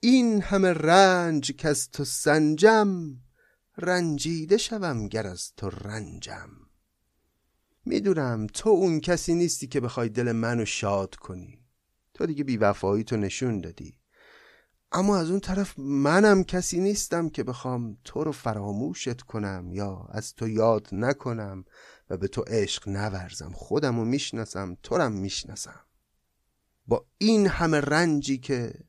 این همه رنج که از تو سنجم رنجیده شوم گر از تو رنجم میدونم تو اون کسی نیستی که بخوای دل منو شاد کنی تو دیگه بیوفایی تو نشون دادی اما از اون طرف منم کسی نیستم که بخوام تو رو فراموشت کنم یا از تو یاد نکنم و به تو عشق نورزم خودم رو میشناسم تو رو میشناسم با این همه رنجی